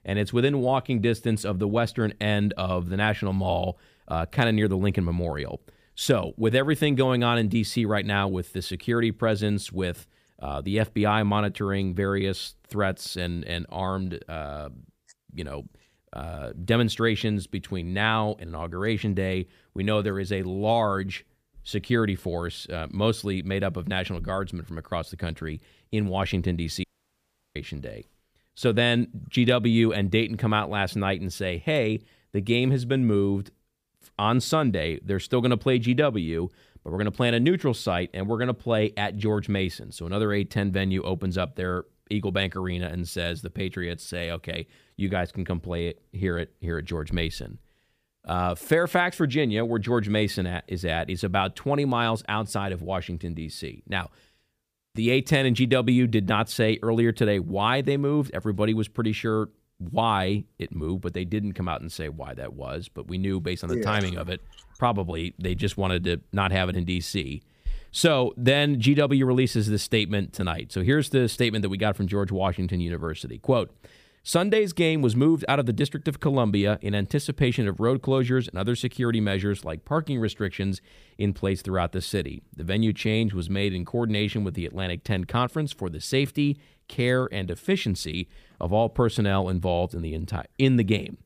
and it's within walking distance of the western end of the National Mall, uh, kind of near the Lincoln Memorial. So, with everything going on in D.C. right now, with the security presence, with uh, the FBI monitoring various threats and and armed, uh, you know. Uh, demonstrations between now and inauguration day we know there is a large security force uh, mostly made up of national guardsmen from across the country in washington d.c inauguration day so then gw and dayton come out last night and say hey the game has been moved on sunday they're still going to play gw but we're going to play plan a neutral site and we're going to play at george mason so another a10 venue opens up there Eagle Bank Arena and says the Patriots say, OK, you guys can come play it here at here at George Mason. Uh, Fairfax, Virginia, where George Mason at, is at is about 20 miles outside of Washington, D.C. Now, the A-10 and GW did not say earlier today why they moved. Everybody was pretty sure why it moved, but they didn't come out and say why that was. But we knew based on the yeah. timing of it, probably they just wanted to not have it in D.C., so then gw releases this statement tonight so here's the statement that we got from george washington university quote sunday's game was moved out of the district of columbia in anticipation of road closures and other security measures like parking restrictions in place throughout the city the venue change was made in coordination with the atlantic 10 conference for the safety care and efficiency of all personnel involved in the, enti- in the game